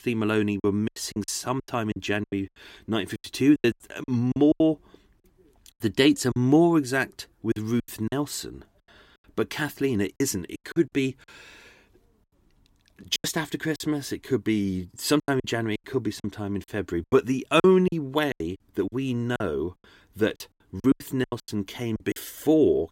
Maloney were missing sometime in January, nineteen fifty-two. There's more. The dates are more exact with Ruth Nelson, but Kathleen, it isn't. It could be just after Christmas. It could be sometime in January. It could be sometime in February. But the only way that we know that. Ruth Nelson came before